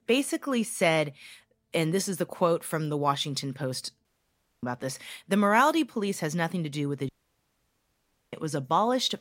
basically said and this is the quote from the washington post talking about this the morality police has nothing to do with the it was abolished